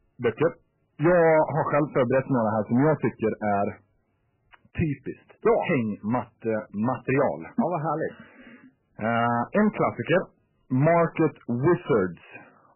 böcker. Jag har själv förberett några här som jag tycker är typiskt ja. hängmatte-material. Ja, vad härligt. Uh, en klassiker, Market Wizards